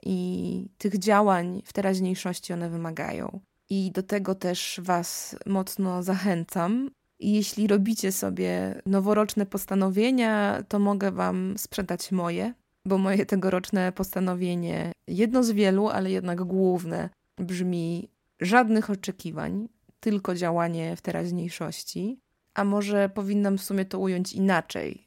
I tych działań w teraźniejszości one wymagają. I do tego też was mocno zachęcam. I jeśli robicie sobie noworoczne postanowienia, to mogę Wam sprzedać moje. Bo moje tegoroczne postanowienie, jedno z wielu, ale jednak główne, brzmi: żadnych oczekiwań, tylko działanie w teraźniejszości. A może powinnam w sumie to ująć inaczej?